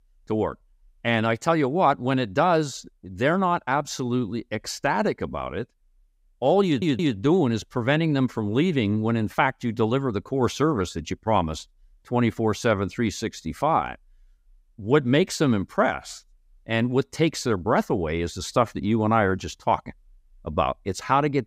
to work. And I tell you what, when it does, they're not absolutely ecstatic about it. All you're doing is preventing them from leaving. When in fact you deliver the core service that you promised, 24 seven, three sixty five. What makes them impressed and what takes their breath away is the stuff that you and I are just talking about. It's how to get